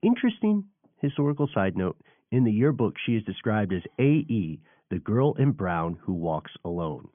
Interesting historical side note. In the yearbook, she is described as A.E., the girl in brown who walks alone.